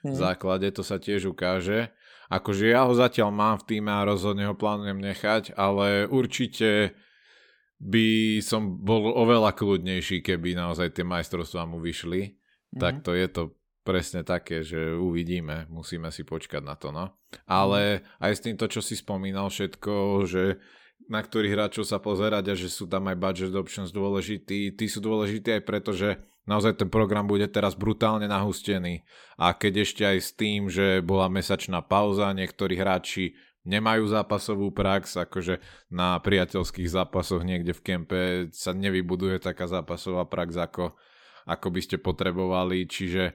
V mm. základe to sa tiež ukáže. Akože ja ho zatiaľ mám v týme a rozhodne ho plánujem nechať, ale určite by som bol oveľa kľudnejší, keby naozaj tie majstrovstvá mu vyšli. Mm. Tak to je to presne také, že uvidíme. Musíme si počkať na to. No? Ale aj s týmto, čo si spomínal všetko, že na ktorých hráčov sa pozerať a že sú tam aj budget options dôležití. Tí sú dôležití aj preto, že naozaj ten program bude teraz brutálne nahustený. A keď ešte aj s tým, že bola mesačná pauza, niektorí hráči nemajú zápasovú prax, akože na priateľských zápasoch niekde v kempe sa nevybuduje taká zápasová prax, ako, ako by ste potrebovali. Čiže